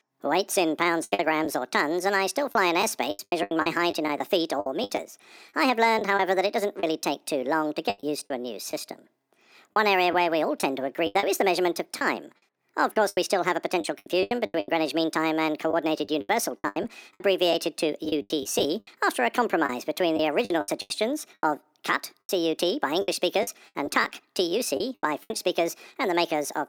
Weights in pounds, kilograms, or tons, and I still fly in airspace, measuring my height in either feet or meters. I have learned, however, that it doesn't really take too long to get used to a new system. One area where we all tend to agree, though, is the measurement of time. Of course we still have a potential confusion between Greenwich Mean Time and Coordinated Universal Time abbreviated to UTC after a compromise between the original suggestions of CUT, C-U-T by English speakers and tuck, TUC by French speakers and the makers of